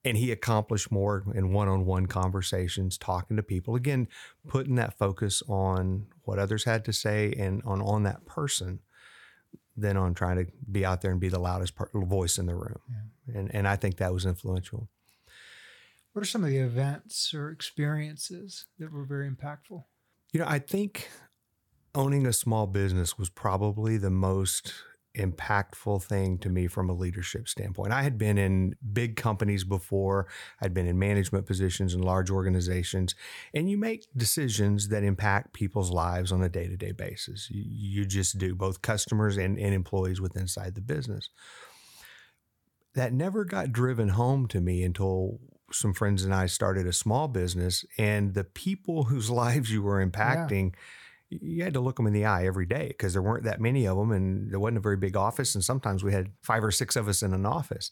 And he accomplished more in one on one conversations, talking to people, again, putting that focus on what others had to say and on, on that person. Than on trying to be out there and be the loudest part, voice in the room, yeah. and and I think that was influential. What are some of the events or experiences that were very impactful? You know, I think owning a small business was probably the most. Impactful thing to me from a leadership standpoint. I had been in big companies before. I'd been in management positions in large organizations, and you make decisions that impact people's lives on a day-to-day basis. You just do both customers and, and employees within inside the business. That never got driven home to me until some friends and I started a small business, and the people whose lives you were impacting. Yeah. You had to look them in the eye every day because there weren't that many of them and there wasn't a very big office. And sometimes we had five or six of us in an office.